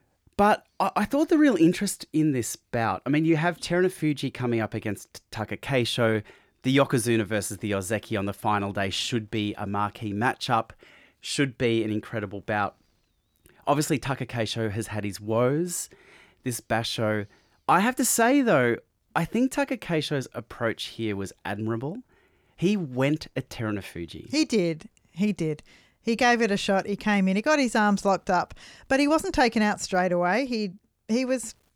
But I-, I thought the real interest in this bout. I mean, you have Terunofuji coming up against Taka keisho. The Yokozuna versus the Ozeki on the final day should be a marquee matchup, should be an incredible bout. Obviously Takakeisho has had his woes this basho. I have to say though, I think Takakeisho's approach here was admirable. He went at Terunofuji. He did. He did. He gave it a shot. He came in, he got his arms locked up, but he wasn't taken out straight away. he, he was,